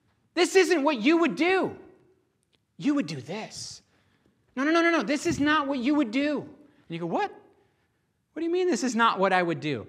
this isn't what you would do you would do this no no no no no this is not what you would do and you go what what do you mean this is not what I would do?